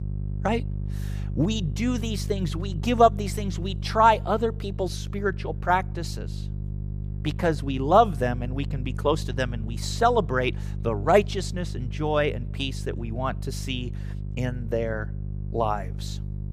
right? We do these things. We give up these things. We try other people's spiritual practices because we love them and we can be close to them and we celebrate the righteousness and joy and peace that we want to see in their lives.